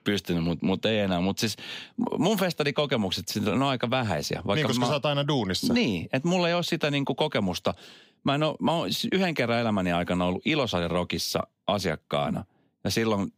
pystynyt, mutta mut ei enää. Mutta siis mun festari kokemukset ne on aika vähäisiä. niin, koska mä... sä oot aina duunissa. Niin, että mulla ei ole sitä niinku, kokemusta. Mä, oo, mä, oon yhden kerran elämäni aikana ollut ilosairokissa asiakkaana. Ja silloin,